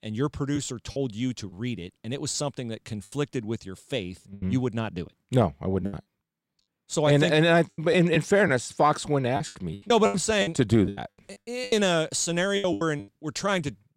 and your producer told you to read it and it was something that conflicted with your faith, mm-hmm. you would not do it. No, I would not. So I and, think and I, in, in fairness, Fox wouldn't ask me. No, but I'm saying to do that in, in a scenario where in, we're trying to